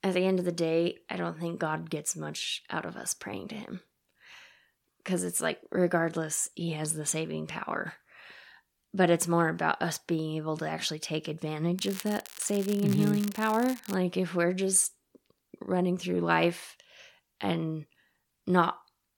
at the end of the day i don't think god gets much out of us praying to him cuz it's like regardless he has the saving power but it's more about us being able to actually take advantage of that saving and mm-hmm. healing power like if we're just running through life and not